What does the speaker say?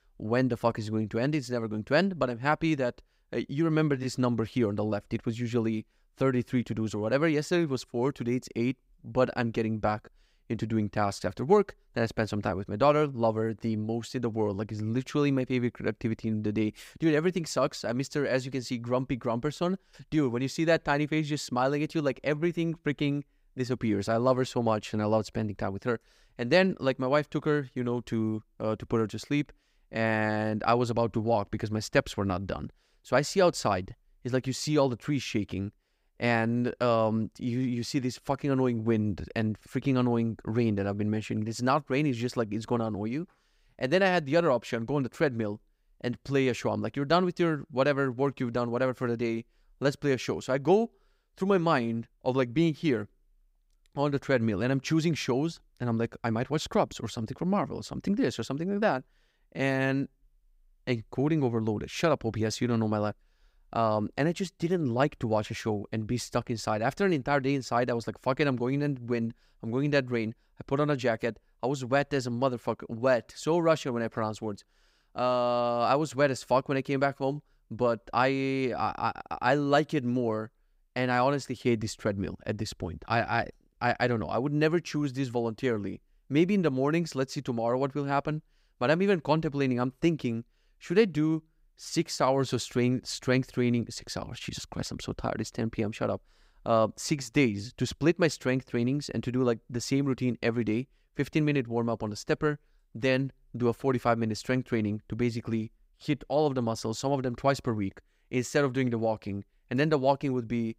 when the fuck is going to end it's never going to end but i'm happy that uh, you remember this number here on the left it was usually 33 to do's or whatever yesterday it was four today it's eight but i'm getting back into doing tasks after work. Then I spent some time with my daughter. Love her the most in the world. Like it's literally my favorite activity in the day. Dude, everything sucks. I missed her, as you can see, grumpy grumperson. Dude, when you see that tiny face just smiling at you, like everything freaking disappears. I love her so much and I love spending time with her. And then like my wife took her, you know, to uh, to put her to sleep. And I was about to walk because my steps were not done. So I see outside. It's like you see all the trees shaking. And um, you you see this fucking annoying wind and freaking annoying rain that I've been mentioning. It's not rain, it's just like it's gonna annoy you. And then I had the other option, go on the treadmill and play a show. I'm like, you're done with your whatever work you've done, whatever for the day. Let's play a show. So I go through my mind of like being here on the treadmill and I'm choosing shows and I'm like, I might watch Scrubs or something from Marvel or something this or something like that. And, and coding overloaded. Shut up, OBS, you don't know my life. Um, and I just didn't like to watch a show and be stuck inside. After an entire day inside, I was like, fuck it, I'm going in the wind, I'm going in that rain. I put on a jacket. I was wet as a motherfucker, wet. So Russian when I pronounce words. Uh, I was wet as fuck when I came back home, but I I, I I, like it more. And I honestly hate this treadmill at this point. I, I, I, I don't know. I would never choose this voluntarily. Maybe in the mornings, let's see tomorrow what will happen. But I'm even contemplating, I'm thinking, should I do. Six hours of strain, strength training, six hours, Jesus Christ, I'm so tired. It's 10 p.m., shut up. Uh, six days to split my strength trainings and to do like the same routine every day 15 minute warm up on the stepper, then do a 45 minute strength training to basically hit all of the muscles, some of them twice per week, instead of doing the walking. And then the walking would be